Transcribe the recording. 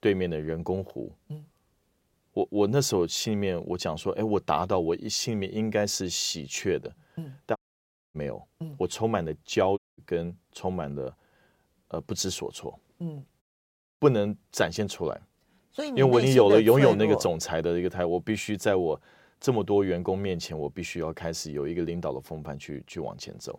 对面的人工湖。嗯。我我那时候心里面我讲说，哎，我达到我心里面应该是喜鹊的，嗯，但没有，嗯，我充满了焦跟充满了、呃、不知所措，不能展现出来，所以因为我有了拥有那个总裁的一个态，度，我必须在我这么多员工面前，我必须要开始有一个领导的风范去去往前